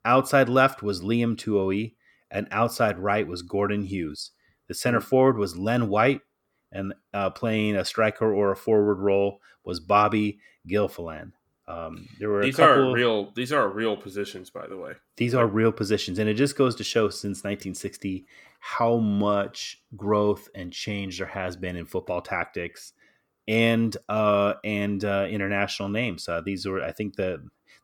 Outside left was Liam Tuohy. And outside right was Gordon Hughes. The center forward was Len White. And uh, playing a striker or a forward role was Bobby Gilfellan. Um There were these a are real. These are real positions, by the way. These are real positions, and it just goes to show, since 1960, how much growth and change there has been in football tactics, and uh, and uh, international names. Uh, these were, I think, that